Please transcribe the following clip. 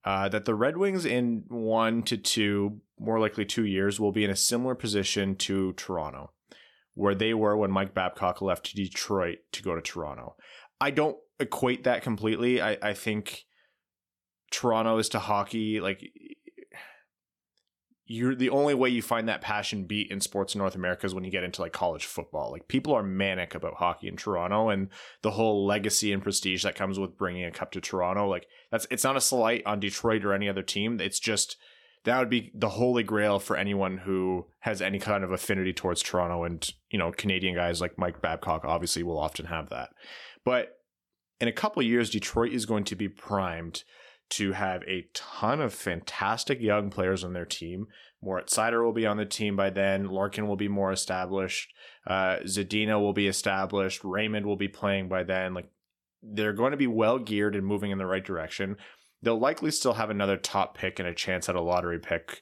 that the red wings in one to two more likely two years will be in a similar position to toronto where they were when mike babcock left detroit to go to toronto i don't equate that completely i, I think toronto is to hockey like you're the only way you find that passion beat in sports in north america is when you get into like college football like people are manic about hockey in toronto and the whole legacy and prestige that comes with bringing a cup to toronto like that's it's not a slight on detroit or any other team it's just that would be the holy grail for anyone who has any kind of affinity towards toronto and you know canadian guys like mike babcock obviously will often have that but in a couple of years detroit is going to be primed to have a ton of fantastic young players on their team, Moritz Sider will be on the team by then. Larkin will be more established. Uh, Zadina will be established. Raymond will be playing by then. Like they're going to be well geared and moving in the right direction. They'll likely still have another top pick and a chance at a lottery pick